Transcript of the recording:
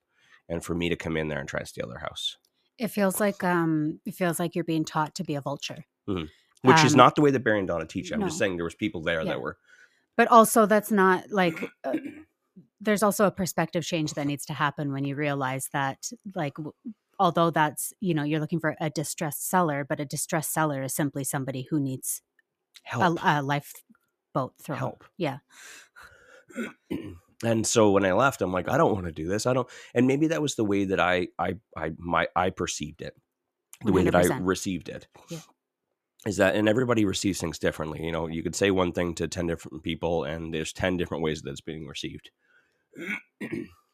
and for me to come in there and try and steal their house. It feels like um it feels like you're being taught to be a vulture, mm-hmm. which um, is not the way that Barry and Donna teach. No. I'm just saying there was people there yeah. that were, but also that's not like. A... There's also a perspective change that needs to happen when you realize that, like, w- although that's, you know, you're looking for a distressed seller, but a distressed seller is simply somebody who needs help, a, a lifeboat through help. Yeah. and so when I left, I'm like, I don't want to do this. I don't. And maybe that was the way that I, I, I, my, I perceived it the 100%. way that I received it yeah. is that, and everybody receives things differently. You know, you could say one thing to 10 different people and there's 10 different ways that it's being received.